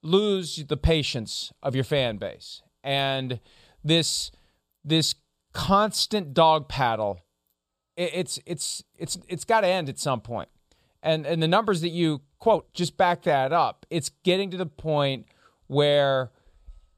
lose the patience of your fan base. And this. This constant dog paddle, it's, it's, it's, it's got to end at some point. And, and the numbers that you quote just back that up. It's getting to the point where